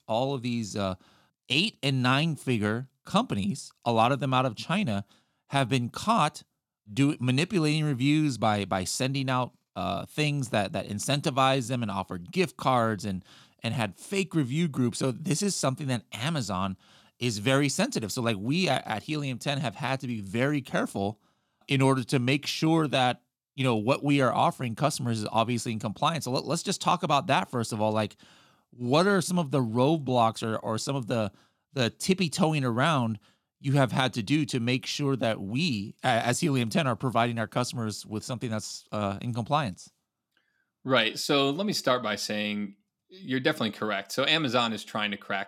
all of these uh, eight and nine figure companies a lot of them out of china have been caught do manipulating reviews by by sending out uh things that that incentivize them and offer gift cards and and had fake review groups so this is something that amazon is very sensitive so like we at helium 10 have had to be very careful in order to make sure that you know what we are offering customers is obviously in compliance so let's just talk about that first of all like what are some of the roadblocks or, or some of the the tippy toeing around you have had to do to make sure that we as helium 10 are providing our customers with something that's uh in compliance right so let me start by saying you're definitely correct. So, Amazon is trying to crack